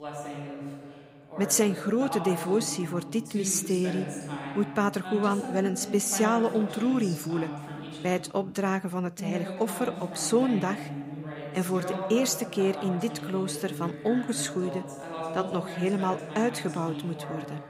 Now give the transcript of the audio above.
Met zijn grote devotie voor dit mysterie moet Pater Juan wel een speciale ontroering voelen bij het opdragen van het heilig offer op zo'n dag. En voor de eerste keer in dit klooster van ongeschoeide, dat nog helemaal uitgebouwd moet worden.